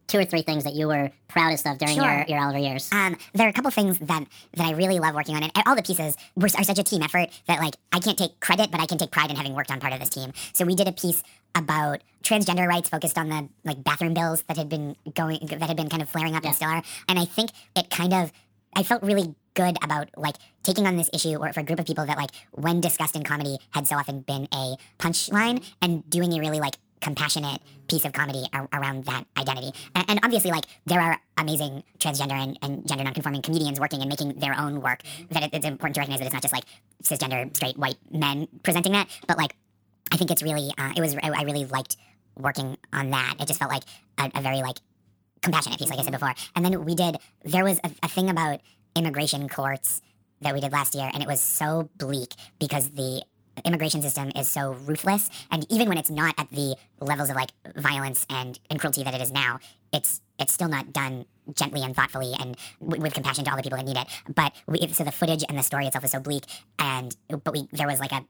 two or three things that you were proudest of during sure. your your oliver years um there are a couple things that that i really love working on and all the pieces were are such a team effort that like I can't take credit, but I can take pride in having worked on part of this team. So, we did a piece about transgender rights focused on the like bathroom bills that had been going, that had been kind of flaring up yeah. and still are. And I think it kind of, I felt really good about like taking on this issue or for a group of people that like when discussed in comedy had so often been a punchline and doing a really like compassionate, piece of comedy ar- around that identity and, and obviously like there are amazing transgender and, and gender nonconforming comedians working and making their own work that it, it's important to recognize that it's not just like cisgender straight white men presenting that but like i think it's really uh it was i really liked working on that it just felt like a, a very like compassionate piece like i said before and then we did there was a, a thing about immigration courts that we did last year, and it was so bleak because the immigration system is so ruthless, and even when it's not at the levels of like violence and and cruelty that it is now it's it's still not done gently and thoughtfully and w- with compassion to all the people that need it but we so the footage and the story itself is so bleak and but we, there was like a